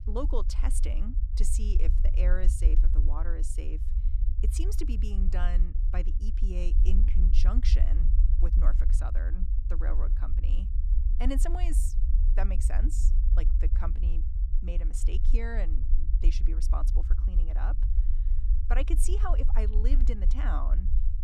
local testing to see if the air is safe, if the water is safe, it seems to be being done by the EPA in conjunction with Norfolk Southern, the railroad company. And in some ways, that makes sense. Like the company made a mistake here, and they should be responsible for cleaning it up. But I could see how, if I lived in the town,